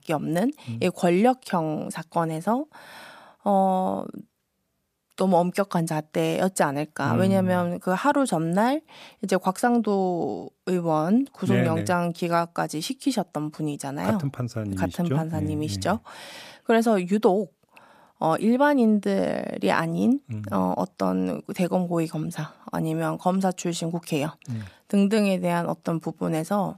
없는 음. 이 권력형 사건에서 어 너무 엄격한 자대였지 않을까. 음. 왜냐하면 그 하루 전날 이제 곽상도 의원 구속영장 네, 네. 기각까지 시키셨던 분이잖아요. 같은, 판사님 같은 판사님이시죠. 네, 네. 그래서 유독. 어, 일반인들이 아닌, 음. 어, 어떤 대검고위 검사, 아니면 검사 출신 국회의원 음. 등등에 대한 어떤 부분에서,